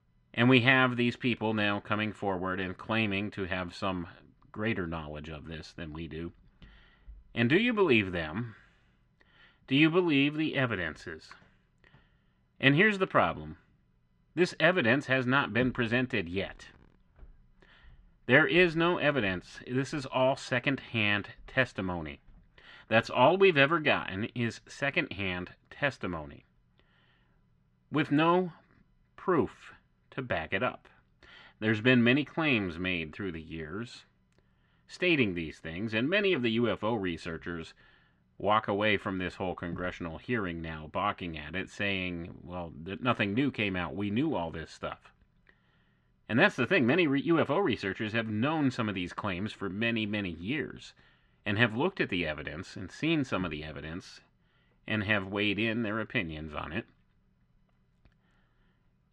And we have these people now coming forward and claiming to have some greater knowledge of this than we do. And do you believe them? Do you believe the evidences? and here's the problem this evidence has not been presented yet there is no evidence this is all second hand testimony that's all we've ever gotten is second hand testimony with no proof to back it up there's been many claims made through the years stating these things and many of the ufo researchers walk away from this whole congressional hearing now balking at it saying well th- nothing new came out we knew all this stuff and that's the thing many re- ufo researchers have known some of these claims for many many years and have looked at the evidence and seen some of the evidence and have weighed in their opinions on it